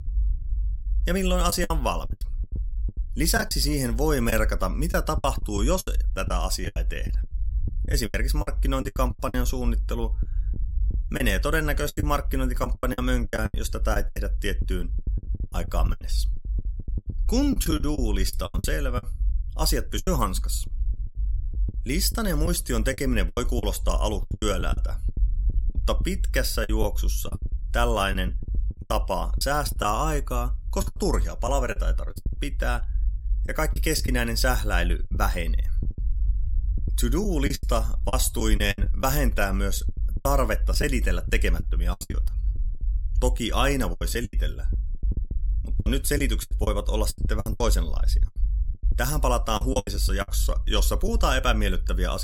ja milloin asia on valmis? Lisäksi siihen voi merkata, mitä tapahtuu, jos tätä asiaa ei tehdä. Esimerkiksi markkinointikampanjan suunnittelu menee todennäköisesti markkinointikampanjan mönkään, jos tätä ei tehdä tiettyyn aikaan mennessä. Kun to-do-lista on selvä, asiat pysyy hanskassa. Listan ja muistion tekeminen voi kuulostaa aluksi työläältä, mutta pitkässä juoksussa tällainen tapa säästää aikaa, koska turhia palavereita ei tarvitse pitää, ja kaikki keskinäinen sähläily vähenee. To-do-lista vastuineen vähentää myös tarvetta selitellä tekemättömiä asioita. Toki aina voi selitellä, mutta nyt selitykset voivat olla sitten vähän toisenlaisia. Tähän palataan huomisessa jaksossa, jossa puhutaan epämiellyttäviä